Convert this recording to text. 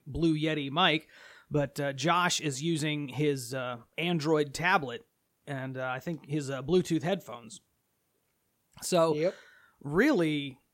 Blue Yeti mic, but uh, Josh is using his uh, Android tablet and uh, I think his uh, Bluetooth headphones so yep. really